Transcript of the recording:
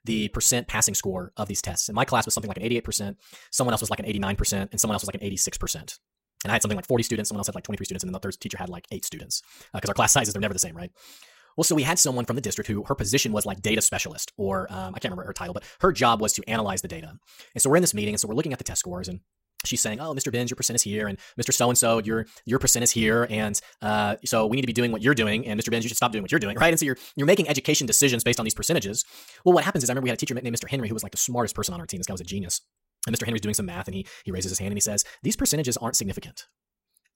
the percent passing score of these tests. And my class was something like an 88%, someone else was like an 89%, and someone else was like an 86%. And I had something like forty students. Someone else had like twenty-three students, and then the third teacher had like eight students. Because uh, our class sizes, they're never the same, right? Well, so we had someone from the district who her position was like data specialist, or um, I can't remember her title, but her job was to analyze the data. And so we're in this meeting, and so we're looking at the test scores, and she's saying, "Oh, Mr. Binz, your percent is here, and Mr. So and So, your your percent is here, and." Uh so we need to be doing what you're doing and Mr. Benz you should stop doing what you're doing right and so you're you're making education decisions based on these percentages well what happens is i remember we had a teacher named Mr. Henry who was like the smartest person on our team this guy was a genius and Mr. Henry's doing some math and he he raises his hand and he says these percentages aren't significant